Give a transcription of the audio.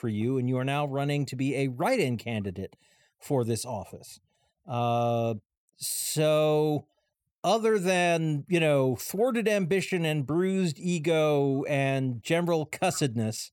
you. And you are now running to be a write in candidate for this office. Uh, so, other than, you know, thwarted ambition and bruised ego and general cussedness,